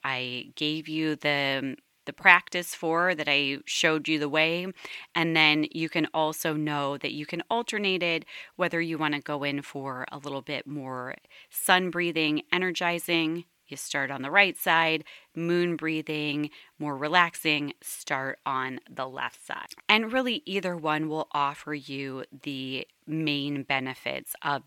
I gave you the, the practice for, that I showed you the way. And then you can also know that you can alternate it whether you want to go in for a little bit more sun breathing, energizing. You start on the right side. Moon breathing, more relaxing, start on the left side. And really, either one will offer you the main benefits of